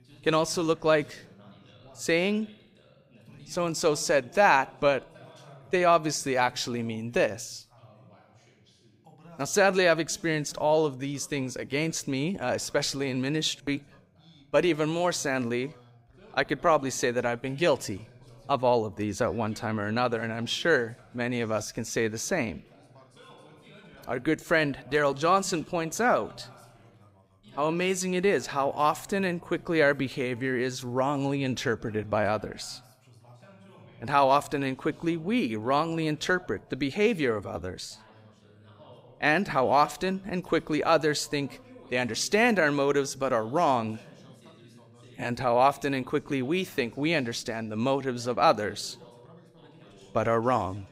Can also look like saying, so and so said that, but they obviously actually mean this. Now, sadly, I've experienced all of these things against me, uh, especially in ministry, but even more sadly, I could probably say that I've been guilty of all of these at one time or another, and I'm sure many of us can say the same. Our good friend Daryl Johnson points out. How amazing it is how often and quickly our behavior is wrongly interpreted by others. And how often and quickly we wrongly interpret the behavior of others. And how often and quickly others think they understand our motives but are wrong. And how often and quickly we think we understand the motives of others but are wrong.